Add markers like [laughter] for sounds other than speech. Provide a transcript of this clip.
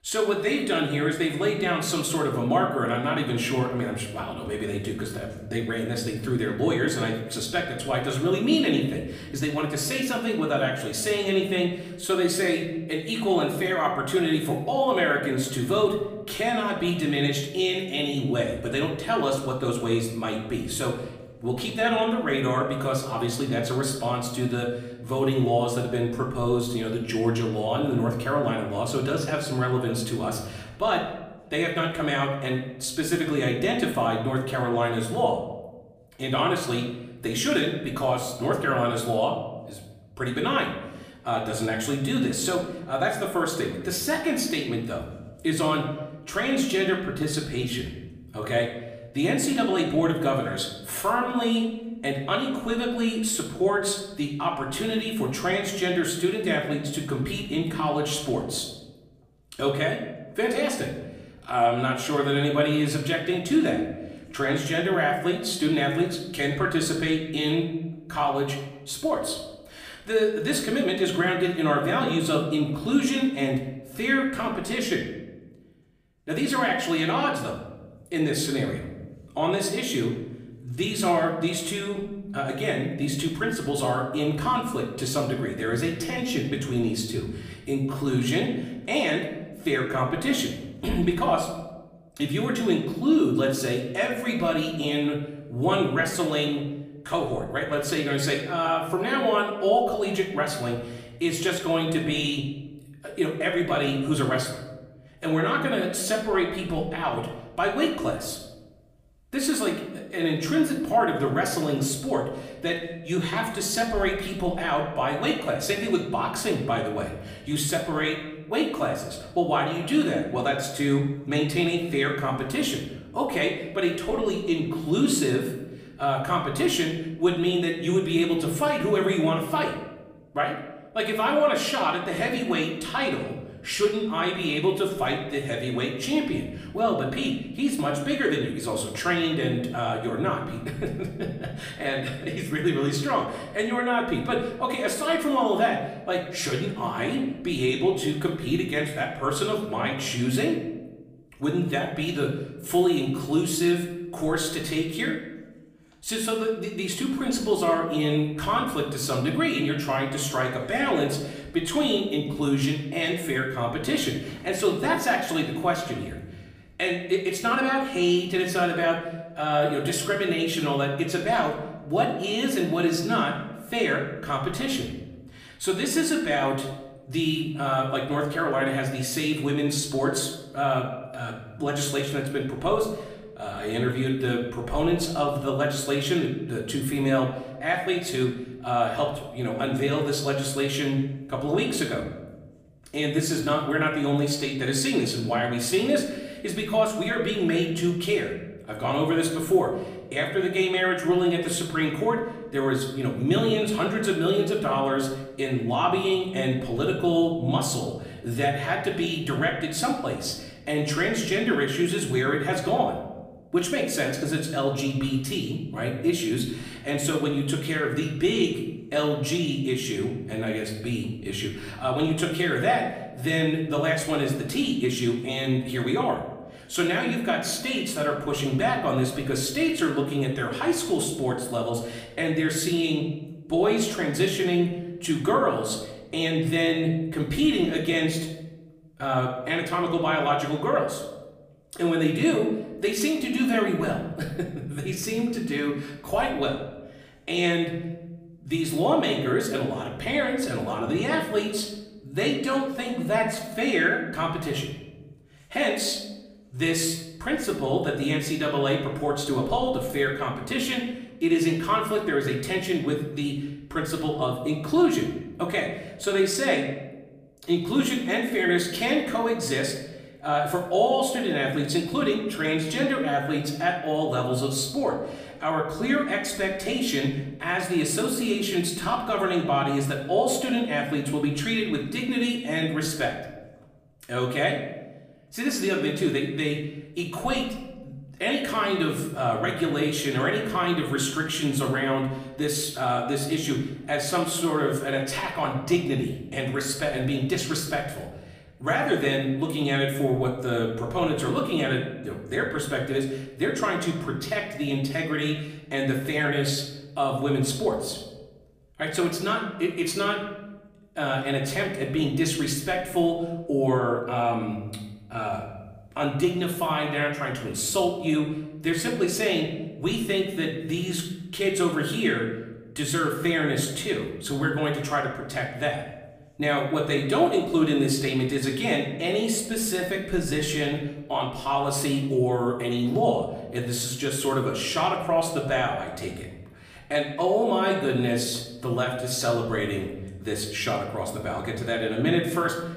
So, what they've done here is they've laid down some sort of a marker, and I'm not even sure. I mean, I'm, I don't know. Maybe they do because they, they ran this thing through their lawyers, and I suspect that's why it doesn't really mean anything, is they wanted to say something without actually saying anything. So, they say an equal and fair opportunity for all Americans to vote. Cannot be diminished in any way, but they don't tell us what those ways might be. So we'll keep that on the radar because obviously that's a response to the voting laws that have been proposed, you know, the Georgia law and the North Carolina law. So it does have some relevance to us, but they have not come out and specifically identified North Carolina's law. And honestly, they shouldn't because North Carolina's law is pretty benign, uh, doesn't actually do this. So uh, that's the first statement. The second statement, though, is on Transgender participation. Okay. The NCAA Board of Governors firmly and unequivocally supports the opportunity for transgender student athletes to compete in college sports. Okay. Fantastic. I'm not sure that anybody is objecting to that. Transgender athletes, student athletes, can participate in college sports. The, this commitment is grounded in our values of inclusion and fair competition now these are actually at odds though in this scenario on this issue these are these two uh, again these two principles are in conflict to some degree there is a tension between these two inclusion and fair competition [clears throat] because if you were to include let's say everybody in one wrestling cohort right let's say you're going to say uh, from now on all collegiate wrestling is just going to be you know everybody who's a wrestler and we're not going to separate people out by weight class. This is like an intrinsic part of the wrestling sport that you have to separate people out by weight class. Same thing with boxing, by the way. You separate weight classes. Well, why do you do that? Well, that's to maintain a fair competition. Okay, but a totally inclusive uh, competition would mean that you would be able to fight whoever you want to fight, right? Like, if I want a shot at the heavyweight title, shouldn't I be able to fight the heavyweight champion? Well, but Pete, he's much bigger than you. He's also trained, and uh, you're not, Pete. [laughs] and he's really, really strong, and you're not, Pete. But okay, aside from all of that, like, shouldn't I be able to compete against that person of my choosing? Wouldn't that be the fully inclusive course to take here? So, so the, the, these two principles are in conflict to some degree, and you're trying to strike a balance between inclusion and fair competition. And so that's actually the question here, and it, it's not about hate, and it's not about uh, you know discrimination and all that. It's about what is and what is not fair competition. So this is about the uh, like North Carolina has the Save Women's Sports uh, uh, legislation that's been proposed. Uh, I interviewed the proponents of the legislation, the, the two female athletes who uh, helped, you know, unveil this legislation a couple of weeks ago. And this is not we're not the only state that is seeing this. And why are we seeing this is because we are being made to care. I've gone over this before. After the gay marriage ruling at the Supreme Court, there was, you know, millions, hundreds of millions of dollars in lobbying and political muscle that had to be directed someplace. And transgender issues is where it has gone which makes sense because it's lgbt right issues and so when you took care of the big lg issue and i guess b issue uh, when you took care of that then the last one is the t issue and here we are so now you've got states that are pushing back on this because states are looking at their high school sports levels and they're seeing boys transitioning to girls and then competing against uh, anatomical biological girls and when they do, they seem to do very well. [laughs] they seem to do quite well. And these lawmakers and a lot of parents and a lot of the athletes, they don't think that's fair competition. Hence, this principle that the NCAA purports to uphold of fair competition, it is in conflict. There is a tension with the principle of inclusion. Okay, so they say inclusion and fairness can coexist. Uh, for all student athletes, including transgender athletes at all levels of sport, our clear expectation as the association's top governing body is that all student athletes will be treated with dignity and respect. Okay. See, this is the other thing too. They they equate any kind of uh, regulation or any kind of restrictions around this uh, this issue as some sort of an attack on dignity and respect and being disrespectful. Rather than looking at it for what the proponents are looking at it, you know, their perspective is they're trying to protect the integrity and the fairness of women's sports, All right? So it's not, it's not uh, an attempt at being disrespectful or um, uh, undignified. They're not trying to insult you. They're simply saying, we think that these kids over here deserve fairness too. So we're going to try to protect that now what they don't include in this statement is again any specific position on policy or any law this is just sort of a shot across the bow i take it and oh my goodness the left is celebrating this shot across the bow I'll get to that in a minute first